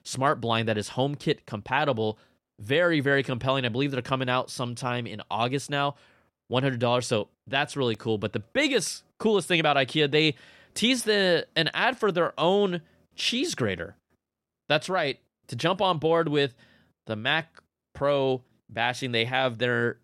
smart blind that is HomeKit compatible. Very, very compelling. I believe they're coming out sometime in August now. $100. So, That's really cool. But the biggest coolest thing about IKEA, they tease the an ad for their own cheese grater. That's right. To jump on board with the Mac Pro bashing, they have their